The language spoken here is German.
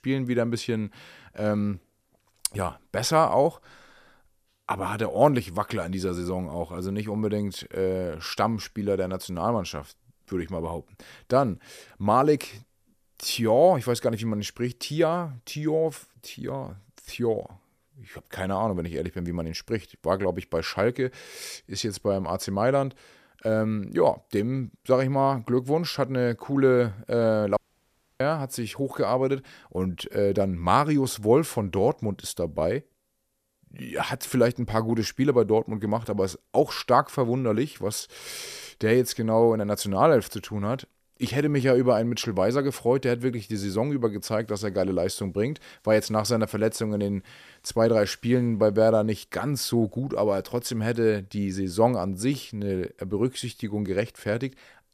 wieder ein bisschen ähm, ja, besser auch. Aber hat er ordentlich Wackler in dieser Saison auch. Also nicht unbedingt äh, Stammspieler der Nationalmannschaft, würde ich mal behaupten. Dann Malik Tior, ich weiß gar nicht, wie man ihn spricht, Tia, Thior, Tia. Ja, ich habe keine Ahnung, wenn ich ehrlich bin, wie man ihn spricht. War, glaube ich, bei Schalke, ist jetzt beim AC Mailand. Ähm, ja, dem sage ich mal Glückwunsch. Hat eine coole äh, Laufbahn bisher, hat sich hochgearbeitet. Und äh, dann Marius Wolf von Dortmund ist dabei. Ja, hat vielleicht ein paar gute Spiele bei Dortmund gemacht, aber ist auch stark verwunderlich, was der jetzt genau in der Nationalelf zu tun hat. Ich hätte mich ja über einen Mitchell Weiser gefreut, der hat wirklich die Saison über gezeigt, dass er geile Leistung bringt. War jetzt nach seiner Verletzung in den zwei, drei Spielen bei Werder nicht ganz so gut, aber er trotzdem hätte die Saison an sich eine Berücksichtigung gerechtfertigt.